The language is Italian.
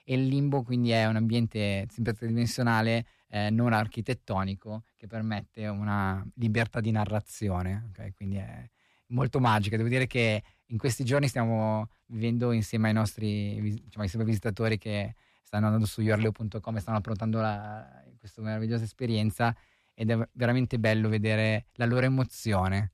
e il limbo quindi è un ambiente sempre tridimensionale eh, non architettonico che permette una libertà di narrazione, okay? quindi è molto magica. Devo dire che in questi giorni stiamo vivendo insieme ai nostri cioè, insieme ai visitatori che stanno andando su yorleo.com e stanno approntando questa meravigliosa esperienza ed è veramente bello vedere la loro emozione